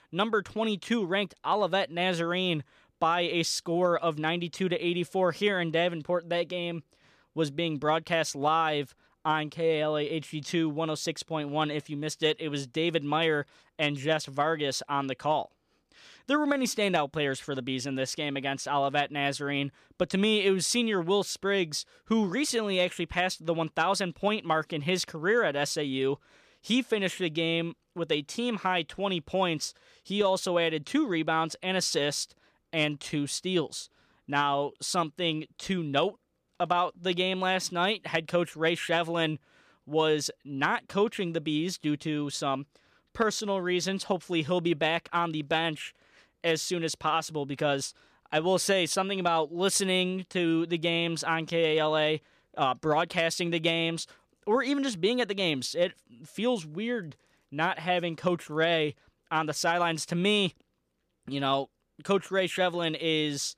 number 22 ranked Olivette Nazarene by a score of 92 to 84 here in Davenport. That game was being broadcast live on KLA HV2 106.1. If you missed it, it was David Meyer and Jess Vargas on the call. There were many standout players for the Bees in this game against Olivette Nazarene, but to me, it was senior Will Spriggs, who recently actually passed the 1,000 point mark in his career at SAU. He finished the game with a team high 20 points. He also added two rebounds, and assist, and two steals. Now, something to note about the game last night head coach Ray Shevlin was not coaching the Bees due to some personal reasons. Hopefully, he'll be back on the bench as soon as possible because I will say something about listening to the games on KALA, uh, broadcasting the games. Or even just being at the games. It feels weird not having Coach Ray on the sidelines. To me, you know, Coach Ray Shevlin is.